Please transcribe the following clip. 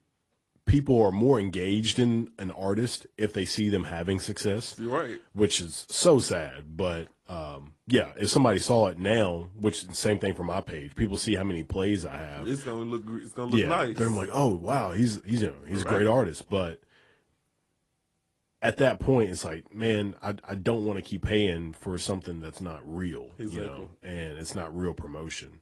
people are more engaged in an artist if they see them having success you're right which is so sad but um, yeah if somebody saw it now which same thing for my page people see how many plays i have it's going to look it's going to look like yeah, nice. they're like oh wow he's he's you know, he's right. a great artist but at that point, it's like, man, I, I don't want to keep paying for something that's not real, exactly. you know, and it's not real promotion.